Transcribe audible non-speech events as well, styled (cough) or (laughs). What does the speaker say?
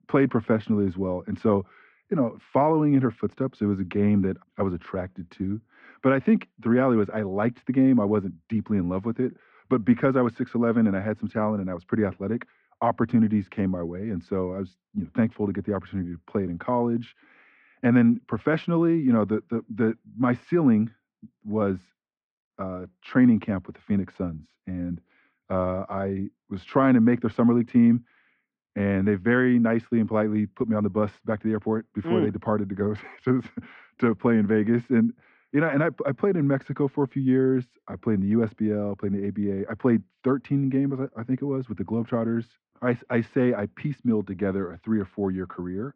played professionally as well. And so, you know, following in her footsteps, it was a game that I was attracted to. But I think the reality was I liked the game. I wasn't deeply in love with it. But because I was 6'11 and I had some talent and I was pretty athletic, opportunities came my way. And so I was you know, thankful to get the opportunity to play it in college and then professionally you know the the the my ceiling was uh, training camp with the phoenix suns and uh, i was trying to make their summer league team and they very nicely and politely put me on the bus back to the airport before mm. they departed to go (laughs) to play in vegas and you know and I, I played in mexico for a few years i played in the usbl I played in the aba i played 13 games i think it was with the globetrotters i, I say i piecemealed together a three or four year career